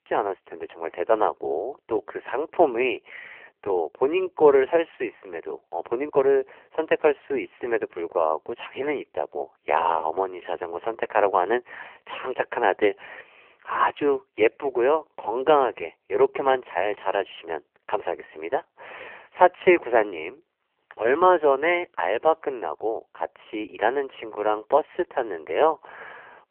않았을 텐데 정말 대단하고, 또그 상품이, 또 본인 거를 살수 있음에도, 어, 본인 거를 선택할 수 있음에도 불구하고 자기는 있다고, 야, 어머니 자전거 선택하라고 하는 참 착한 아들, 아주 예쁘고요, 건강하게, 이렇게만 잘 자라주시면 감사하겠습니다. 4794님. 얼마 전에 알바 끝나고 같이 일하는 친구랑 버스 탔는데요.